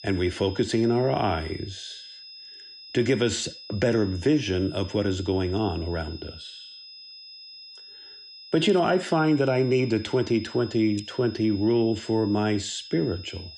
and refocusing in our eyes to give us a better vision of what is going on around us. But you know, I find that I need the twenty twenty twenty rule for my spiritual